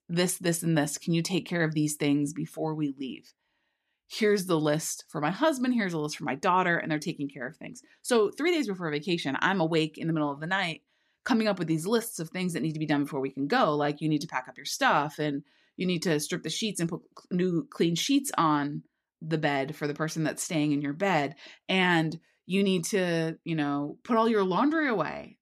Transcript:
this this and this can you take care of these things before we leave Here's the list for my husband. Here's a list for my daughter, and they're taking care of things. So, three days before vacation, I'm awake in the middle of the night, coming up with these lists of things that need to be done before we can go. Like, you need to pack up your stuff, and you need to strip the sheets and put new clean sheets on the bed for the person that's staying in your bed. And you need to, you know, put all your laundry away.